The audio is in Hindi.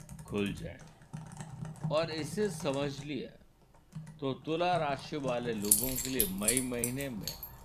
खुल जाए और इसे समझ लिया तो तुला राशि वाले लोगों के लिए मई महीने में